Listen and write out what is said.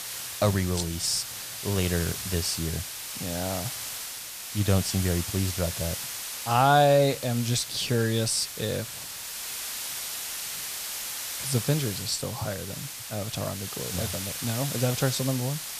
a re-release later this year. Yeah, you don't seem very pleased about that. I am just curious if because Avengers is still higher than Avatar on the globe, no. like on the no? Is Avatar still number